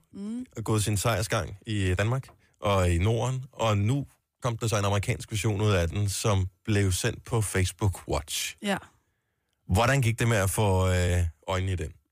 mm. gået sin sejrsgang i Danmark og i Norden. Og nu kom der så en amerikansk version ud af den, som blev sendt på Facebook Watch. Ja. Hvordan gik det med at få øjnene i den?